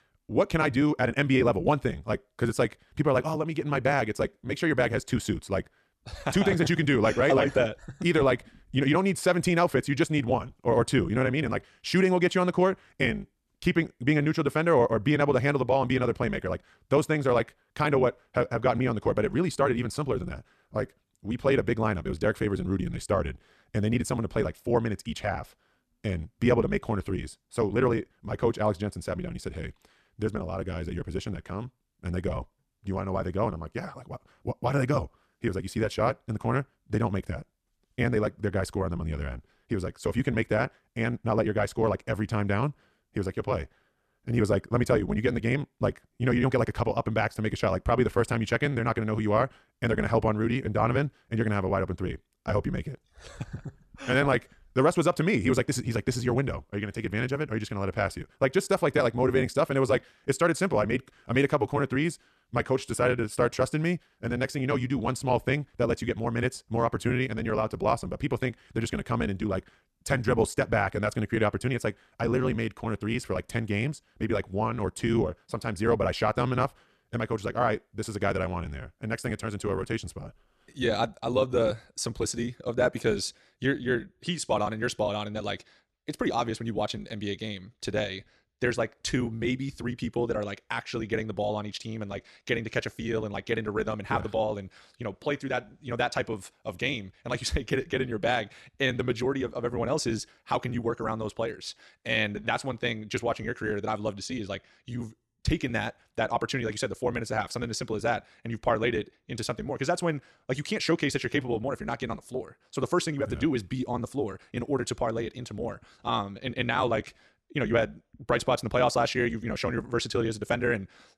what can i do at an NBA level one thing like because it's like people are like oh let me get in my bag it's like make sure your bag has two suits like two things that you can do like right I like, like that either like you know you don't need 17 outfits you just need one or, or two you know what i mean and like shooting will get you on the court and keeping being a neutral defender or or being able to handle the ball and be another playmaker like those things are like kind of what have gotten me on the court but it really started even simpler than that like we played a big lineup it was derek favors and rudy and they started and they needed someone to play like four minutes each half and be able to make corner threes so literally my coach alex jensen sat me down and he said hey there's been a lot of guys at your position that come and they go do you want to know why they go and i'm like yeah like why, why do they go he was like you see that shot in the corner they don't make that. And they let their guy score on them on the other end. He was like, So if you can make that and not let your guy score like every time down, he was like, You'll play. And he was like, Let me tell you, when you get in the game, like, you know, you don't get like a couple up and backs to make a shot. Like, probably the first time you check in, they're not going to know who you are and they're going to help on Rudy and Donovan and you're going to have a wide open three. I hope you make it. and then, like, The rest was up to me. He was like, this is he's like, this is your window. Are you gonna take advantage of it? Are you just gonna let it pass you? Like just stuff like that, like motivating stuff. And it was like it started simple. I made I made a couple corner threes. My coach decided to start trusting me. And then next thing you know, you do one small thing that lets you get more minutes, more opportunity, and then you're allowed to blossom. But people think they're just gonna come in and do like 10 dribbles step back and that's gonna create an opportunity. It's like I literally made corner threes for like 10 games maybe like one or two or sometimes zero, but I shot them enough. And my coach is like, all right, this is a guy that I want in there. And next thing it turns into a rotation spot. Yeah, I I love the simplicity of that because you're you're he's spot on and you're spot on and that like it's pretty obvious when you watch an NBA game today there's like two maybe three people that are like actually getting the ball on each team and like getting to catch a feel and like get into rhythm and have yeah. the ball and you know play through that you know that type of of game and like you say get it get in your bag and the majority of, of everyone else is how can you work around those players and that's one thing just watching your career that i've loved to see is like you've taken that that opportunity, like you said, the four minutes a half, something as simple as that, and you've parlayed it into something more. Because that's when, like, you can't showcase that you're capable of more if you're not getting on the floor. So the first thing you have yeah. to do is be on the floor in order to parlay it into more. Um, and and now, like, you know, you had bright spots in the playoffs last year. You've you know shown your versatility as a defender, and